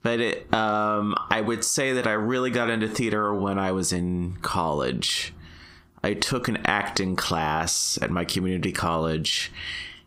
but it, um, I would say that I really got into theater when I was in college. I took an acting class at my community college,